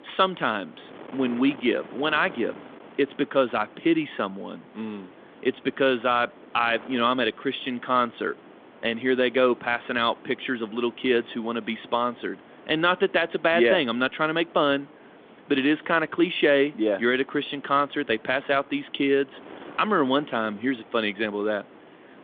sometimes when we give when i give it's because i pity someone. Mm. It's because i i you know i'm at a christian concert and here they go passing out pictures of little kids who want to be sponsored. And not that that's a bad yeah. thing. I'm not trying to make fun but it is kind of cliche yeah. you're at a christian concert they pass out these kids i remember one time here's a funny example of that